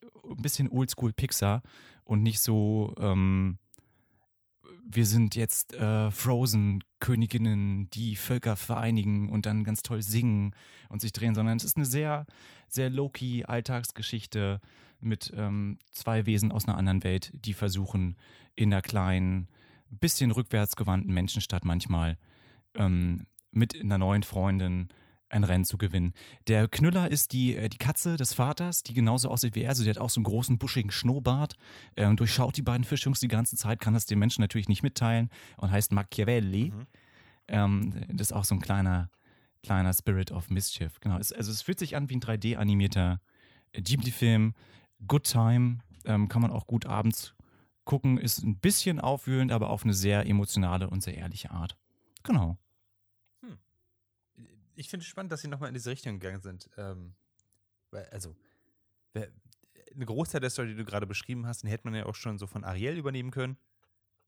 bisschen oldschool Pixar und nicht so, ähm, wir sind jetzt äh, Frozen Königinnen die Völker vereinigen und dann ganz toll singen und sich drehen sondern es ist eine sehr sehr loki Alltagsgeschichte mit ähm, zwei Wesen aus einer anderen Welt die versuchen in der kleinen bisschen rückwärtsgewandten Menschenstadt manchmal ähm, mit einer neuen Freundin ein Rennen zu gewinnen. Der Knüller ist die, äh, die Katze des Vaters, die genauso aussieht wie er. Also die hat auch so einen großen buschigen Schnurrbart und äh, durchschaut die beiden Fischungs die ganze Zeit, kann das den Menschen natürlich nicht mitteilen und heißt Machiavelli. Mhm. Ähm, das ist auch so ein kleiner, kleiner Spirit of Mischief. Genau, es, also es fühlt sich an wie ein 3D-animierter ghibli film Good Time, ähm, kann man auch gut abends gucken, ist ein bisschen aufwühlend, aber auf eine sehr emotionale und sehr ehrliche Art. Genau. Ich finde es spannend, dass sie nochmal in diese Richtung gegangen sind. Ähm, also wer, eine Großteil der Story, die du gerade beschrieben hast, den hätte man ja auch schon so von Ariel übernehmen können.